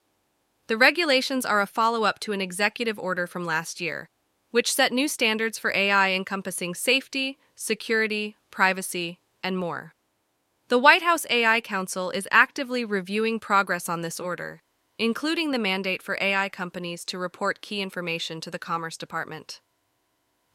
The regulations are a follow up to an executive order from last year, which set new standards for AI encompassing safety, security, privacy, and more. The White House AI Council is actively reviewing progress on this order, including the mandate for AI companies to report key information to the Commerce Department.